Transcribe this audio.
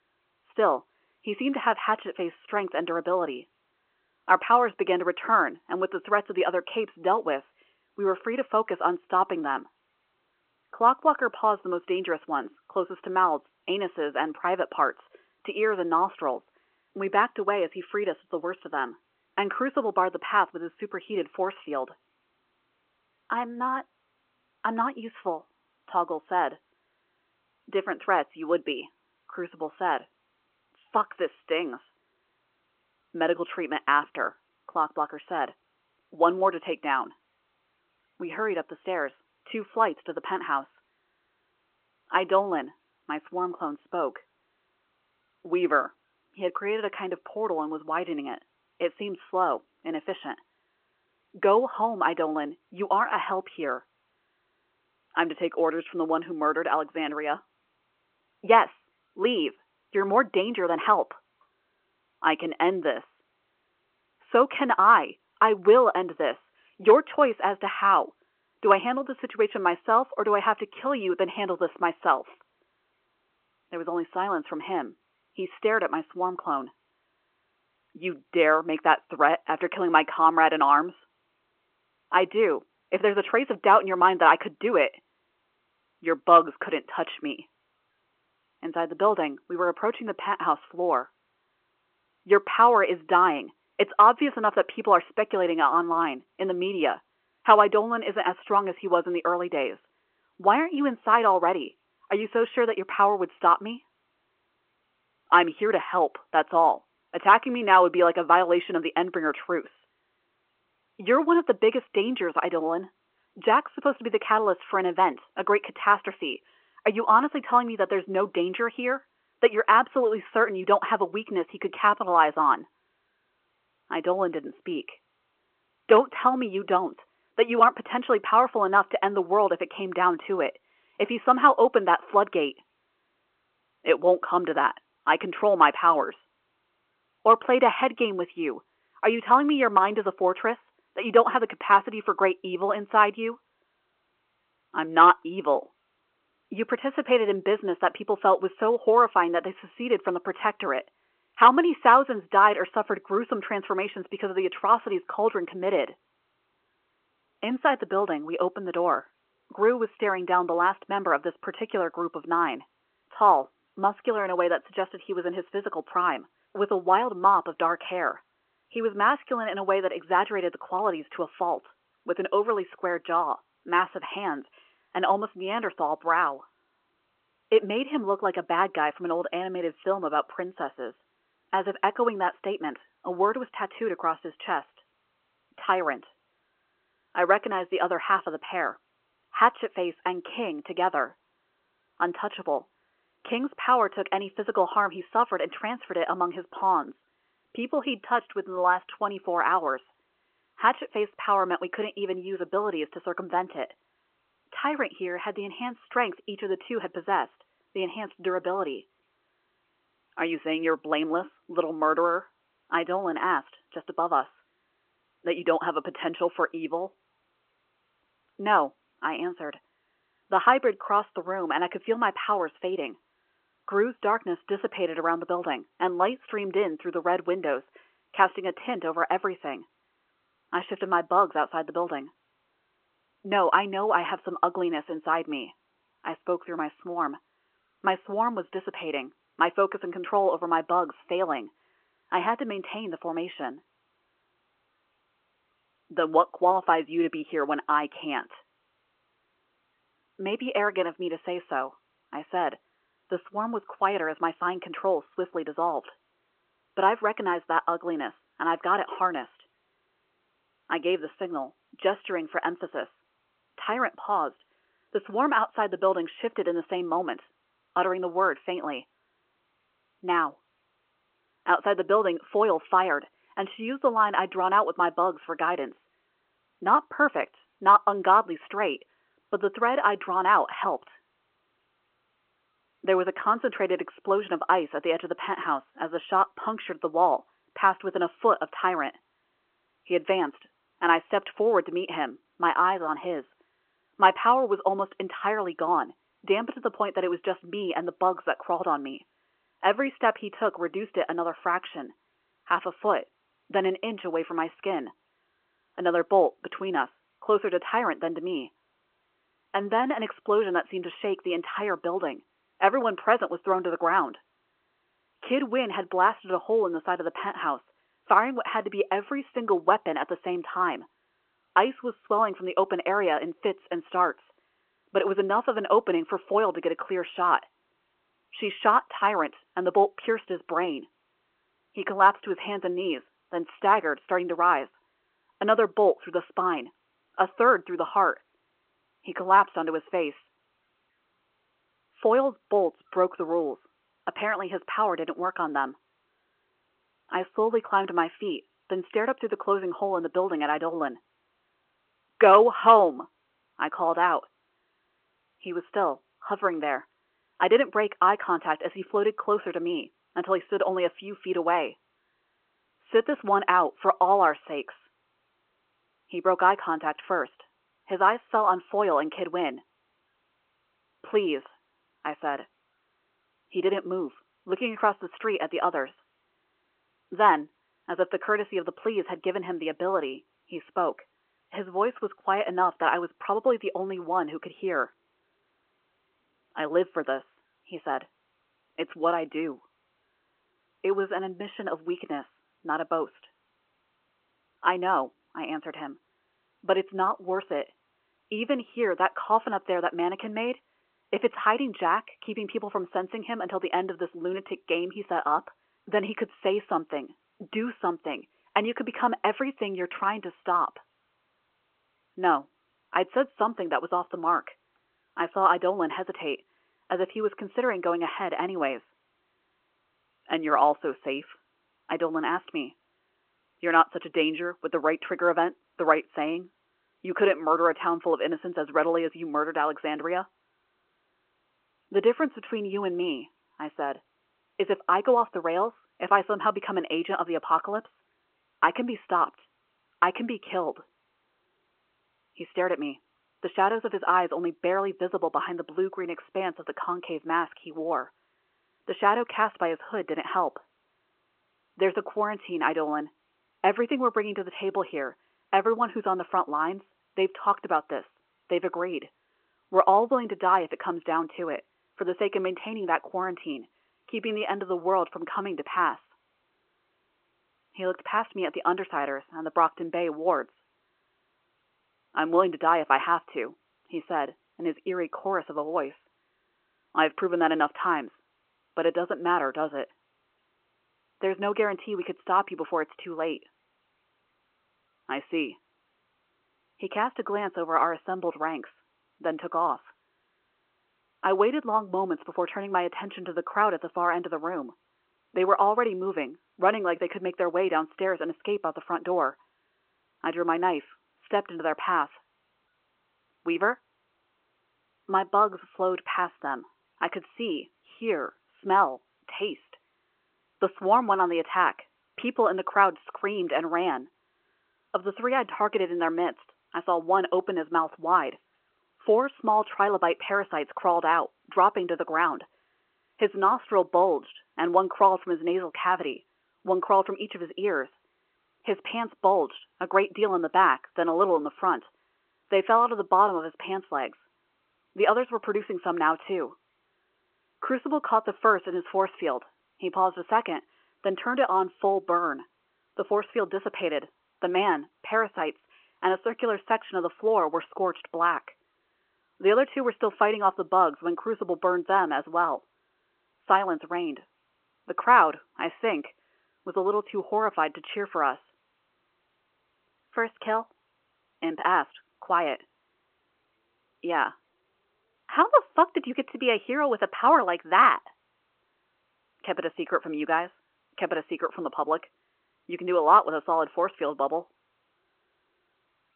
Still, he seemed to have hatchet face strength and durability. Our powers began to return, and with the threats of the other capes dealt with, we were free to focus on stopping them. Clockblocker paused the most dangerous ones, closest to mouths, anuses, and private parts, to ears and nostrils. We backed away as he freed us of the worst of them, and Crucible barred the path with his superheated force field. I'm not. I'm not useful, Toggle said. Different threats you would be, Crucible said. Fuck, this stings. Medical treatment after, Clockblocker said. One more to take down. We hurried up the stairs two flights to the penthouse. "eidolon," my swarm clone spoke. "weaver," he had created a kind of portal and was widening it. it seemed slow, inefficient. "go home, eidolon. you are a help here." "i'm to take orders from the one who murdered alexandria?" "yes. leave. you're more danger than help." "i can end this." "so can i. i will end this. your choice as to how do i handle the situation myself or do i have to kill you then handle this myself there was only silence from him he stared at my swarm clone you dare make that threat after killing my comrade in arms i do if there's a trace of doubt in your mind that i could do it. your bugs couldn't touch me inside the building we were approaching the penthouse floor your power is dying it's obvious enough that people are speculating online in the media how idolin isn't as strong as he was in the early days why aren't you inside already are you so sure that your power would stop me i'm here to help that's all attacking me now would be like a violation of the endbringer truce you're one of the biggest dangers idolin jack's supposed to be the catalyst for an event a great catastrophe are you honestly telling me that there's no danger here that you're absolutely certain you don't have a weakness he could capitalize on idolin didn't speak don't tell me you don't that you aren't potentially powerful enough to end the world if it came down to it. If he somehow opened that floodgate. It won't come to that. I control my powers. Or played a head game with you. Are you telling me your mind is a fortress? That you don't have the capacity for great evil inside you? I'm not evil. You participated in business that people felt was so horrifying that they seceded from the protectorate. How many thousands died or suffered gruesome transformations because of the atrocities Cauldron committed? Inside the building, we opened the door. Gru was staring down the last member of this particular group of nine. Tall, muscular in a way that suggested he was in his physical prime, with a wild mop of dark hair. He was masculine in a way that exaggerated the qualities to a fault, with an overly square jaw, massive hands, and almost Neanderthal brow. It made him look like a bad guy from an old animated film about princesses. As if echoing that statement, a word was tattooed across his chest Tyrant. I recognized the other half of the pair Hatchetface and King together. Untouchable. King's power took any physical harm he suffered and transferred it among his pawns, people he'd touched within the last 24 hours. Hatchetface's power meant we couldn't even use abilities to circumvent it. Tyrant here had the enhanced strength each of the two had possessed, the enhanced durability. Are you saying you're blameless, little murderer? Idolan asked, just above us. That you don't have a potential for evil? No, I answered. The hybrid crossed the room, and I could feel my powers fading. Gru's darkness dissipated around the building, and light streamed in through the red windows, casting a tint over everything. I shifted my bugs outside the building. No, I know I have some ugliness inside me. I spoke through my swarm. My swarm was dissipating, my focus and control over my bugs failing. I had to maintain the formation. Then, what qualifies you to be here when I can't? Maybe be arrogant of me to say so, I said. The swarm was quieter as my fine control swiftly dissolved. But I've recognized that ugliness, and I've got it harnessed. I gave the signal, gesturing for emphasis. Tyrant paused. The swarm outside the building shifted in the same moment, uttering the word faintly Now. Outside the building, Foyle fired. And she used the line I'd drawn out with my bugs for guidance. Not perfect, not ungodly straight, but the thread I'd drawn out helped. There was a concentrated explosion of ice at the edge of the penthouse as the shot punctured the wall, passed within a foot of Tyrant. He advanced, and I stepped forward to meet him, my eyes on his. My power was almost entirely gone, dampened to the point that it was just me and the bugs that crawled on me. Every step he took reduced it another fraction, half a foot. Than an inch away from my skin, another bolt between us, closer to Tyrant than to me, and then an explosion that seemed to shake the entire building. Everyone present was thrown to the ground. Kid Wynn had blasted a hole in the side of the penthouse, firing what had to be every single weapon at the same time. Ice was swelling from the open area in fits and starts, but it was enough of an opening for Foyle to get a clear shot. She shot Tyrant, and the bolt pierced his brain. He collapsed to his hands and knees, then staggered, starting to rise, another bolt through the spine, a third through the heart. He collapsed onto his face. Foyle's bolts broke the rules. apparently, his power didn't work on them. I slowly climbed to my feet, then stared up through the closing hole in the building at Idolin. Go home, I called out. He was still hovering there. I didn't break eye contact as he floated closer to me until he stood only a few feet away. Sit this one out for all our sakes. He broke eye contact first. His eyes fell on Foyle and Kidwin. Please, I said. He didn't move, looking across the street at the others. Then, as if the courtesy of the please had given him the ability, he spoke. His voice was quiet enough that I was probably the only one who could hear. I live for this, he said. It's what I do it was an admission of weakness, not a boast. "i know," i answered him. "but it's not worth it. even here, that coffin up there that mannequin made, if it's hiding jack, keeping people from sensing him until the end of this lunatic game he set up, then he could say something, do something, and you could become everything you're trying to stop." no, i'd said something that was off the mark. i saw idolin hesitate, as if he was considering going ahead anyways. And you're also safe? Idolan asked me. You're not such a danger with the right trigger event, the right saying? You couldn't murder a town full of innocents as readily as you murdered Alexandria? The difference between you and me, I said, is if I go off the rails, if I somehow become an agent of the apocalypse, I can be stopped. I can be killed. He stared at me, the shadows of his eyes only barely visible behind the blue green expanse of the concave mask he wore. The shadow cast by his hood didn't help. There's a quarantine, Eidolon. Everything we're bringing to the table here, everyone who's on the front lines, they've talked about this. They've agreed. We're all willing to die if it comes down to it, for the sake of maintaining that quarantine, keeping the end of the world from coming to pass. He looked past me at the undersiders and the Brockton Bay wards. I'm willing to die if I have to, he said, in his eerie chorus of a voice. I've proven that enough times. But it doesn't matter, does it? There's no guarantee we could stop you before it's too late. I see. He cast a glance over our assembled ranks, then took off. I waited long moments before turning my attention to the crowd at the far end of the room. They were already moving, running like they could make their way downstairs and escape out the front door. I drew my knife, stepped into their path. Weaver? My bugs flowed past them. I could see, hear, smell, taste. The swarm went on the attack. People in the crowd screamed and ran. Of the three I'd targeted in their midst, I saw one open his mouth wide. Four small trilobite parasites crawled out, dropping to the ground. His nostril bulged, and one crawled from his nasal cavity. One crawled from each of his ears. His pants bulged, a great deal in the back, then a little in the front. They fell out of the bottom of his pants' legs. The others were producing some now, too. Crucible caught the first in his force field. He paused a second, then turned it on full burn. The force field dissipated. The man, parasites, and a circular section of the floor were scorched black. The other two were still fighting off the bugs when Crucible burned them as well. Silence reigned. The crowd, I think, was a little too horrified to cheer for us. First kill? Imp asked, quiet. Yeah. How the fuck did you get to be a hero with a power like that? Kept it a secret from you guys, kept it a secret from the public. You can do a lot with a solid force field bubble.